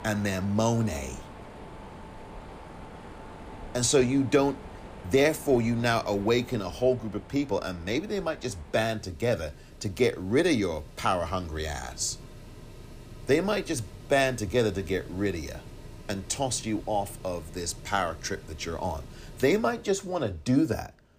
and their money. And so you don't, therefore you now awaken a whole group of people and maybe they might just band together to get rid of your power hungry ass. They might just band together to get rid of you and toss you off of this power trip that you're on. They might just want to do that.